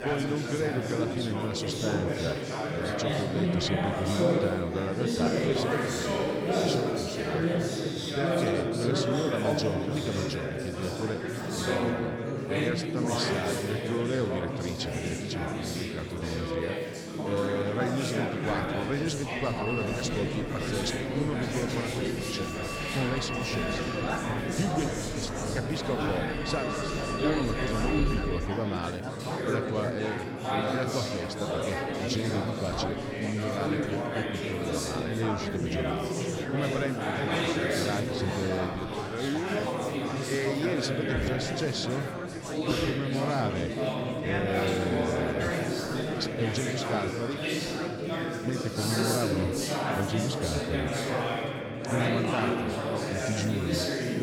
Poi non credo che alla fine nella sostanza eh, ciò che ho detto sia poi così lontano dalla realtà e poi sapete cos'è? Mi sono consolato perché quella signora Maggioni, Monica Maggioni, che è direttore di Rai 1, eh, era stata messa direttore o direttrice, ma direttrice mi fa in mente la trigonometria, eh, Rai News 24. Rai News 24 aveva degli ascolti pazzeschi, 1,48%, con lei sono scesi. Chiunque capisca un po', sanno che se ti danno una cosa molto piccola che va male... E la, la tua festa perché non c'è niente di più facile di migliorare chi, chi è piccolo e va male e lei è riuscita a peggiorare. Come premio è diventata presidente RAI, presidente direttore RAI 1 e ieri sapete cosa è successo? Per commemorare eh, Eugenio Scalfari, mentre commemoravano Eugenio Scalfari, hanno mandato nel TG 1